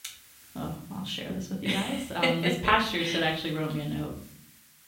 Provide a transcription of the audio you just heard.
Oh, I'll share this with you guys. um this past said so actually wrote me a note,